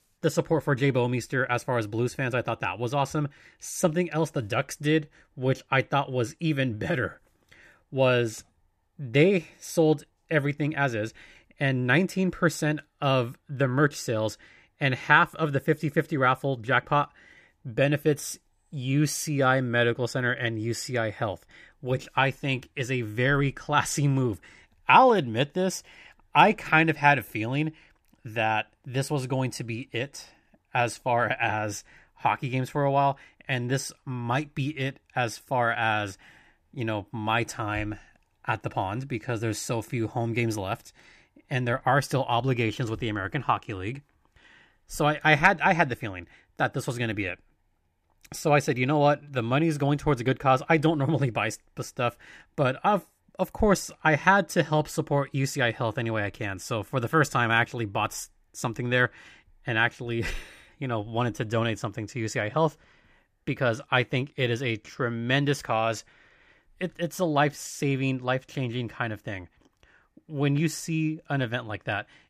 the support for Jay Meister as far as Blues fans, I thought that was awesome. Something else the Ducks did, which I thought was even better, was they sold everything as is, and 19% of the merch sales and half of the 50 50 raffle jackpot benefits UCI Medical Center and UCI Health, which I think is a very classy move. I'll admit this. I kind of had a feeling that this was going to be it as far as hockey games for a while, and this might be it as far as you know my time at the pond because there's so few home games left, and there are still obligations with the American Hockey League. So I, I had I had the feeling that this was going to be it. So I said, you know what, the money is going towards a good cause. I don't normally buy the stuff, but I've of course i had to help support uci health any way i can so for the first time i actually bought something there and actually you know wanted to donate something to uci health because i think it is a tremendous cause it, it's a life saving life changing kind of thing when you see an event like that